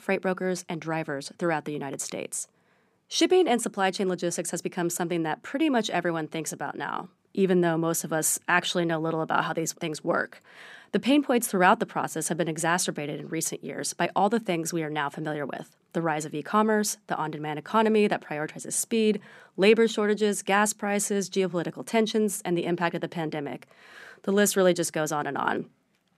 freight brokers, and drivers throughout the United States. Shipping and supply chain logistics has become something that pretty much everyone thinks about now, even though most of us actually know little about how these things work. The pain points throughout the process have been exacerbated in recent years by all the things we are now familiar with the rise of e commerce, the on demand economy that prioritizes speed, labor shortages, gas prices, geopolitical tensions, and the impact of the pandemic. The list really just goes on and on.